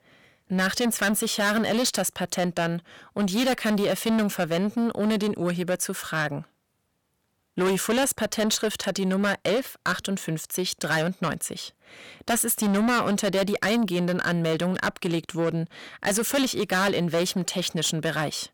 Nach den 20 Jahren erlischt das Patent dann, und jeder kann die Erfindung verwenden, ohne den Urheber zu fragen. Louis Fullers Patentschrift hat die Nummer 115893. Das ist die Nummer, unter der die eingehenden Anmeldungen abgelegt wurden also völlig egal, in welchem technischen Bereich.